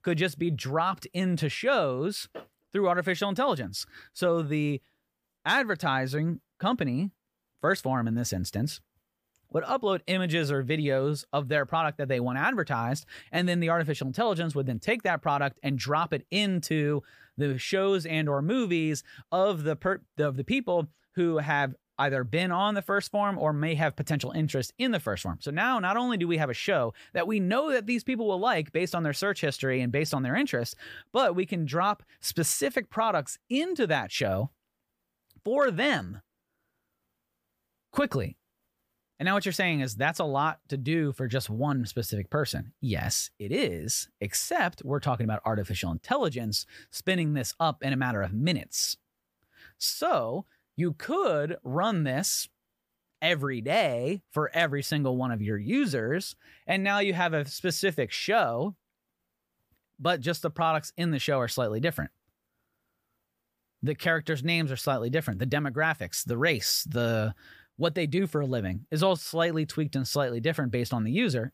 could just be dropped into shows through artificial intelligence so the advertising company first form in this instance would upload images or videos of their product that they want advertised and then the artificial intelligence would then take that product and drop it into the shows and or movies of the per- of the people who have either been on the first form or may have potential interest in the first form. So now not only do we have a show that we know that these people will like based on their search history and based on their interest, but we can drop specific products into that show for them. Quickly and now what you're saying is that's a lot to do for just one specific person. Yes, it is, except we're talking about artificial intelligence spinning this up in a matter of minutes. So, you could run this every day for every single one of your users and now you have a specific show, but just the products in the show are slightly different. The characters' names are slightly different, the demographics, the race, the what they do for a living is all slightly tweaked and slightly different based on the user.